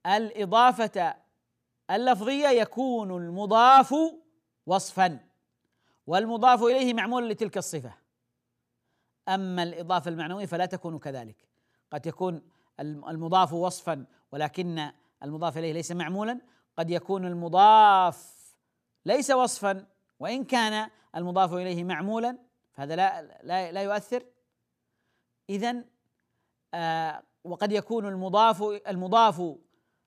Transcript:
الاضافه اللفظيه يكون المضاف وصفا والمضاف اليه معمول لتلك الصفه اما الاضافه المعنويه فلا تكون كذلك قد يكون المضاف وصفا ولكن المضاف اليه ليس معمولا قد يكون المضاف ليس وصفا وان كان المضاف اليه معمولا فهذا لا لا, لا يؤثر اذا آه وقد يكون المضاف المضاف